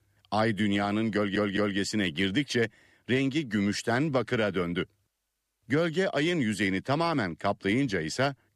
Ay dünyanın gölgesine girdikçe rengi gümüşten bakıra döndü. Gölge ayın yüzeyini tamamen kaplayınca ise